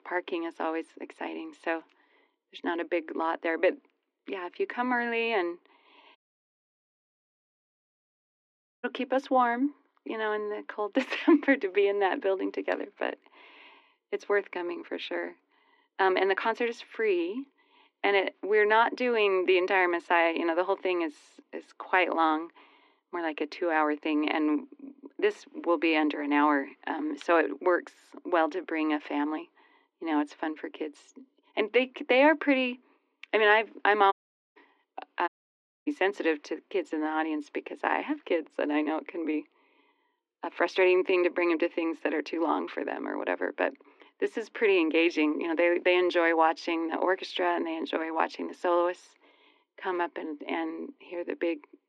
parking is always exciting, so there's not a big lot there. But yeah, if you come early and it'll keep us warm, you know, in the cold December to be in that building together. But it's worth coming for sure. Um, and the concert is free, and it we're not doing the entire Messiah. You know, the whole thing is, is quite long, more like a two hour thing, and this will be under an hour, um, so it works well to bring a family. You know, it's fun for kids, and they they are pretty. I mean, I've, I'm always. be sensitive to kids in the audience because I have kids, and I know it can be a frustrating thing to bring them to things that are too long for them or whatever. But this is pretty engaging, you know. They they enjoy watching the orchestra, and they enjoy watching the soloists come up and and hear the big,